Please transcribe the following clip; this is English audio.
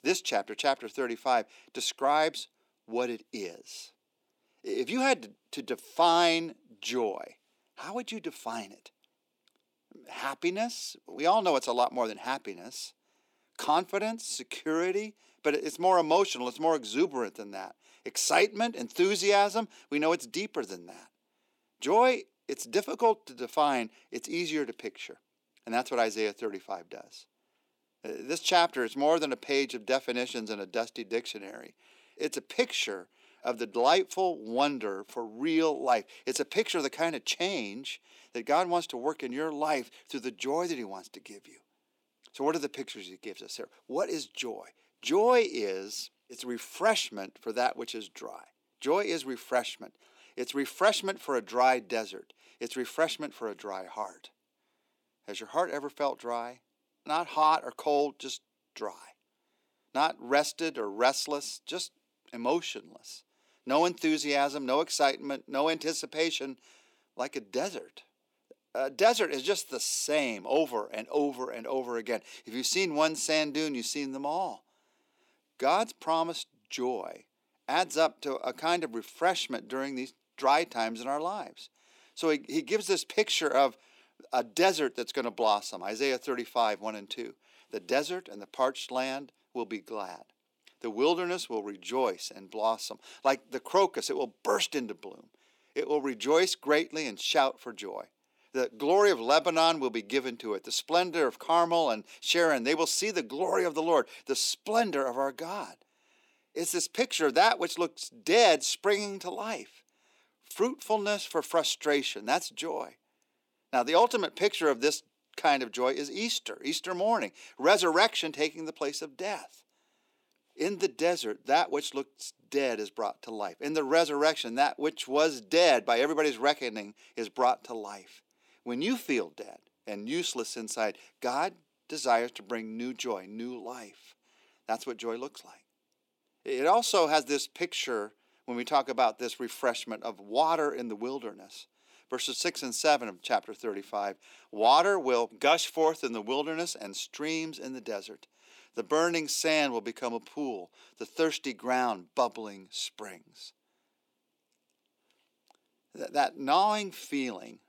This chapter, chapter 35, describes what it is. If you had to define joy, how would you define it? Happiness, we all know it's a lot more than happiness. Confidence, security, but it's more emotional, it's more exuberant than that. Excitement, enthusiasm, we know it's deeper than that. Joy, it's difficult to define, it's easier to picture. And that's what Isaiah 35 does. This chapter is more than a page of definitions in a dusty dictionary. It's a picture of the delightful wonder for real life. It's a picture of the kind of change that God wants to work in your life through the joy that He wants to give you. So, what are the pictures He gives us here? What is joy? Joy is it's refreshment for that which is dry. Joy is refreshment. It's refreshment for a dry desert, it's refreshment for a dry heart. Has your heart ever felt dry? Not hot or cold, just dry. Not rested or restless, just emotionless. No enthusiasm, no excitement, no anticipation, like a desert. A desert is just the same over and over and over again. If you've seen one sand dune, you've seen them all. God's promised joy adds up to a kind of refreshment during these dry times in our lives. So he, he gives this picture of. A desert that's going to blossom. Isaiah 35, 1 and 2. The desert and the parched land will be glad. The wilderness will rejoice and blossom. Like the crocus, it will burst into bloom. It will rejoice greatly and shout for joy. The glory of Lebanon will be given to it. The splendor of Carmel and Sharon, they will see the glory of the Lord, the splendor of our God. It's this picture of that which looks dead springing to life. Fruitfulness for frustration, that's joy. Now, the ultimate picture of this kind of joy is Easter, Easter morning, resurrection taking the place of death. In the desert, that which looks dead is brought to life. In the resurrection, that which was dead by everybody's reckoning is brought to life. When you feel dead and useless inside, God desires to bring new joy, new life. That's what joy looks like. It also has this picture when we talk about this refreshment of water in the wilderness. Verses 6 and 7 of chapter 35, water will gush forth in the wilderness and streams in the desert. The burning sand will become a pool, the thirsty ground, bubbling springs. That, that gnawing feeling